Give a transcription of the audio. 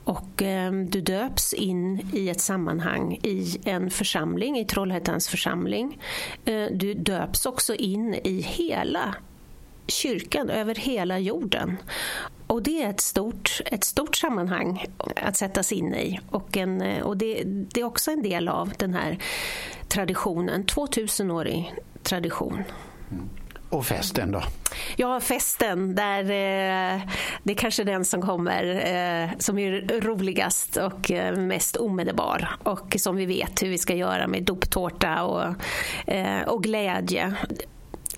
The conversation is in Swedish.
Och du döps in i ett sammanhang i en församling i Trollhättans församling. Du döps också in i hela kyrkan, över hela jorden. Och det är ett stort, ett stort sammanhang att sättas in i. Och, en, och det, det är också en del av den här traditionen, 2000-årig tradition. Och festen då? Jag har festen där eh, det är kanske den som kommer eh, som är roligast och eh, mest omedelbar och som vi vet hur vi ska göra med doptårta och, eh, och glädje.